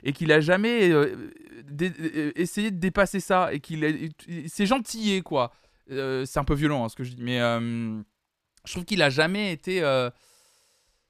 Et qu'il a jamais euh, dé- essayé de dépasser ça Et qu'il est C'est gentillé quoi euh, C'est un peu violent hein, ce que je dis Mais euh, je trouve qu'il a jamais été